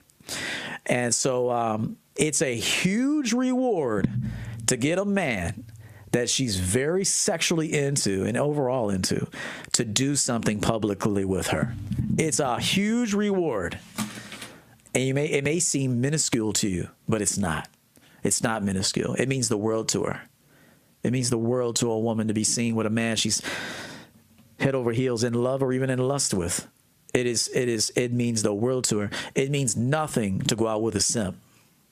And so um, it's a huge reward to get a man that she's very sexually into and overall into to do something publicly with her it's a huge reward and you may it may seem minuscule to you but it's not it's not minuscule it means the world to her it means the world to a woman to be seen with a man she's head over heels in love or even in lust with it is it is it means the world to her it means nothing to go out with a simp